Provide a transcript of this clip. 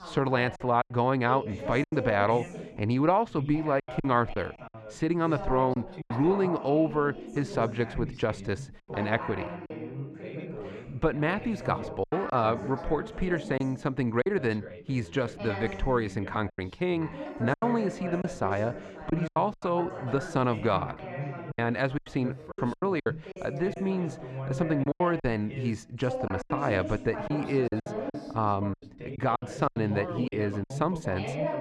Sir Lancelot going out and fighting the battle, and he would also be like King Arthur sitting on the throne, ruling over his subjects with justice and equity. But Matthew's gospel uh, reports Peter saying something greater than he's just the victorious and conquering king. Not only is he the Messiah, but he's also the Son of God. And as we've seen from earlier, uh, this means something more than he's just the Messiah, but that he is um, God's Son and that he is, in some sense,